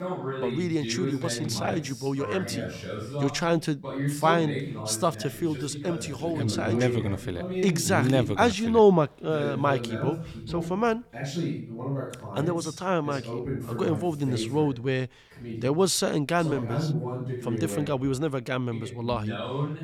but really and truly what's inside you bro you're empty you're trying to find stuff to fill this empty hole I'm inside you are never going to fill it exactly never as you it. know my uh, Mikey bro so for man and there was a time Mikey I got involved in this road where there was certain gang members from different gang we was never gang members wallahi